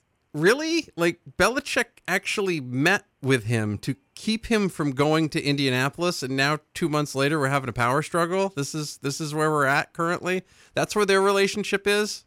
really? Like Belichick actually met with him to. Keep him from going to Indianapolis, and now two months later, we're having a power struggle. This is this is where we're at currently. That's where their relationship is.